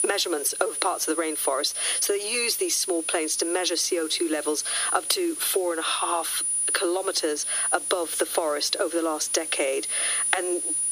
measurements over parts of the rainforest, so they use these small planes to measure co2 levels up to four and a half kilometers above the forest over the last decade and